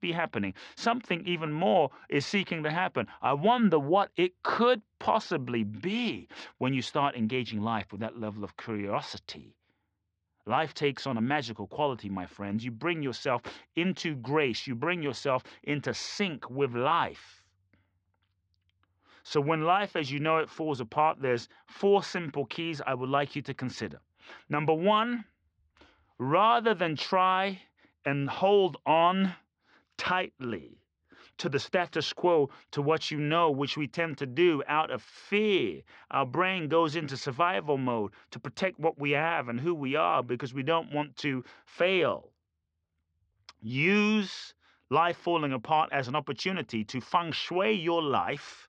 be happening. Something even more is seeking to happen. I wonder what it could possibly be when you start engaging life with that level of curiosity. Life takes on a magical quality my friends you bring yourself into grace you bring yourself into sync with life so when life as you know it falls apart there's four simple keys i would like you to consider number 1 rather than try and hold on tightly to the status quo, to what you know, which we tend to do out of fear. Our brain goes into survival mode to protect what we have and who we are because we don't want to fail. Use life falling apart as an opportunity to feng shui your life